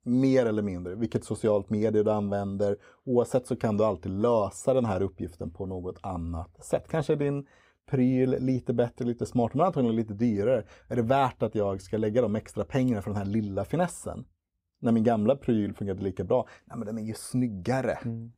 Mer eller mindre, vilket socialt medier du använder. Oavsett så kan du alltid lösa den här uppgiften på något annat sätt. Kanske din pryl lite bättre, lite smartare, men antagligen lite dyrare. Är det värt att jag ska lägga de extra pengarna för den här lilla finessen? När min gamla pryl fungerade lika bra. Nej, men den är ju snyggare. Mm.